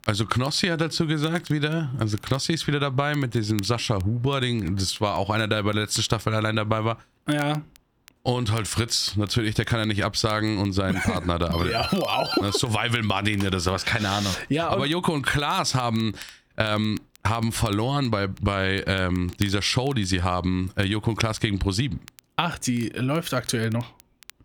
also Knossi hat dazu gesagt wieder. Also Knossi ist wieder dabei mit diesem Sascha Huber, Ding. das war auch einer, der bei der letzten Staffel allein dabei war. Ja. Und halt Fritz, natürlich, der kann ja nicht absagen und sein Partner da. Aber ja, wow. Survival-Madin, ne, das ist keine Ahnung. Ja, aber Joko und Klaas haben, ähm, haben verloren bei, bei ähm, dieser Show, die sie haben. Äh, Joko und Klaas gegen Pro ProSieben. Ach, die läuft aktuell noch.